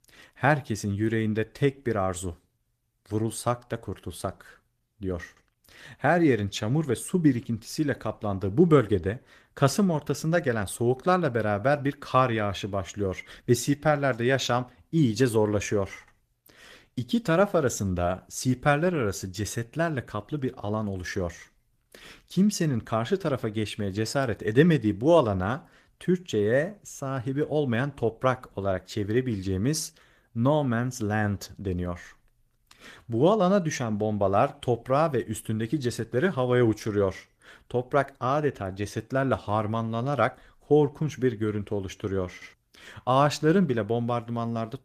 Herkesin yüreğinde tek bir arzu, vurulsak da kurtulsak diyor. Her yerin çamur ve su birikintisiyle kaplandığı bu bölgede Kasım ortasında gelen soğuklarla beraber bir kar yağışı başlıyor ve siperlerde yaşam iyice zorlaşıyor. İki taraf arasında siperler arası cesetlerle kaplı bir alan oluşuyor. Kimsenin karşı tarafa geçmeye cesaret edemediği bu alana Türkçe'ye sahibi olmayan toprak olarak çevirebileceğimiz No Man's Land deniyor. Bu alana düşen bombalar toprağa ve üstündeki cesetleri havaya uçuruyor. Toprak adeta cesetlerle harmanlanarak korkunç bir görüntü oluşturuyor. Ağaçların bile bombardımanlarda